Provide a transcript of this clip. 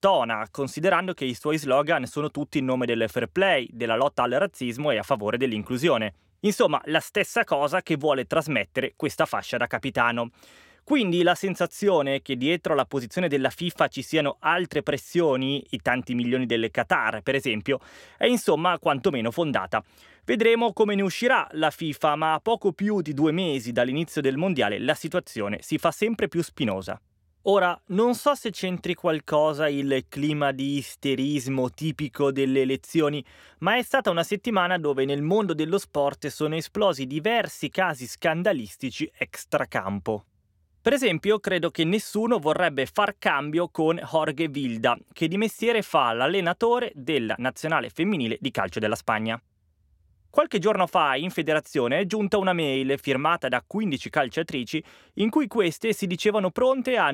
considerando che i suoi slogan sono tutti in nome del fair play, della lotta al razzismo e a favore dell'inclusione. Insomma la stessa cosa che vuole trasmettere questa fascia da capitano. Quindi la sensazione che dietro alla posizione della FIFA ci siano altre pressioni, i tanti milioni delle Qatar, per esempio, è insomma quantomeno fondata. Vedremo come ne uscirà la FIFA, ma a poco più di due mesi dall'inizio del Mondiale la situazione si fa sempre più spinosa. Ora, non so se c'entri qualcosa il clima di isterismo tipico delle elezioni, ma è stata una settimana dove nel mondo dello sport sono esplosi diversi casi scandalistici extracampo. Per esempio, credo che nessuno vorrebbe far cambio con Jorge Vilda, che di mestiere fa l'allenatore della Nazionale femminile di calcio della Spagna. Qualche giorno fa in federazione è giunta una mail firmata da 15 calciatrici in cui queste si dicevano pronte a